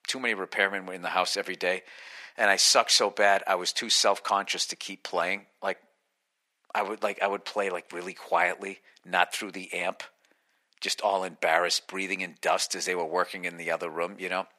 too many repairmen in the house every day, and I sucked so bad, I was too self-conscious to keep playing. Like I would like I would play like really quietly, not through the amp just all embarrassed breathing in dust as they were working in the other room you know